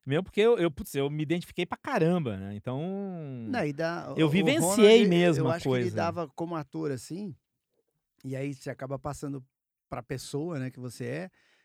meu, porque eu, eu, putz, eu me identifiquei pra caramba né? então não, da, eu vivenciei Ronald, mesmo eu acho a coisa. que lidava como ator assim e aí você acaba passando pra pessoa né, que você é,